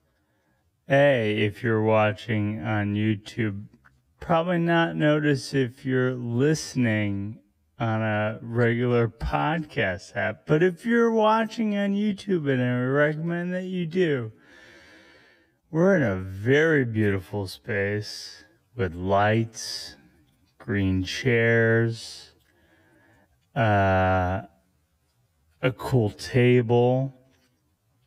A, if you're watching on YouTube, probably not notice if you're listening on a regular podcast app, but if you're watching on YouTube, and I recommend that you do we're in a very beautiful space with lights green chairs uh, a cool table